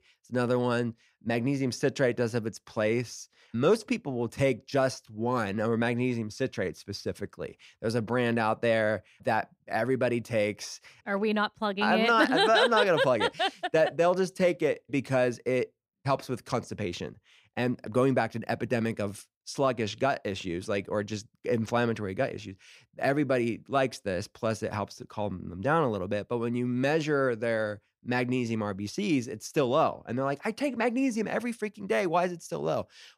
is another one. Magnesium citrate does have its place. Most people will take just one or magnesium citrate specifically. There's a brand out there that everybody takes. Are we not plugging I'm it? Not, I'm, not, I'm not gonna plug it. That they'll just take it because it helps with constipation. And going back to the epidemic of Sluggish gut issues, like, or just inflammatory gut issues. Everybody likes this, plus, it helps to calm them down a little bit. But when you measure their magnesium RBCs, it's still low. And they're like, I take magnesium every freaking day. Why is it still low?